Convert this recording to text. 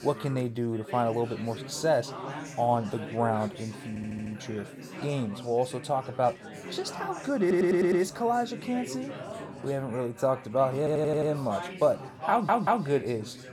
what can they do to find a little bit more success on the ground in future games? we'll also talk about just how good is Kalijah Cansey? We haven't really talked about him much, but how good is